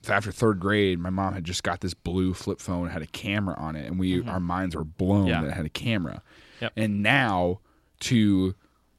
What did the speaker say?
after third grade, my mom had just got this blue flip phone, had a camera on it, and we, mm-hmm. our minds were blown yeah. that it had a camera. Yep. And now to,